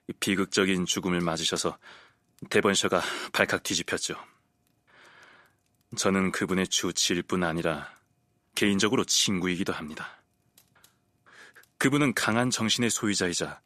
비극적인 죽음을 맞으셔서 대번셔가 발칵 뒤집혔죠. 저는 그분의 주의일뿐 아니라 개인적으로 친구이기도 합니다. 그분은 강한 정신의 소유자이자